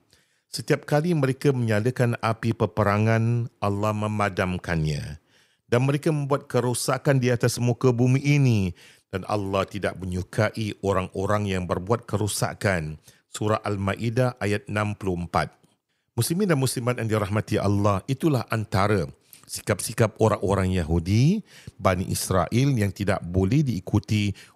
Setiap kali mereka menyalakan api peperangan, Allah memadamkannya. Dan mereka membuat kerosakan di atas muka bumi ini dan Allah tidak menyukai orang-orang yang berbuat kerosakan. Surah Al-Maidah ayat 64. Muslimin dan muslimat yang dirahmati Allah itulah antara sikap-sikap orang-orang Yahudi Bani Israel yang tidak boleh diikuti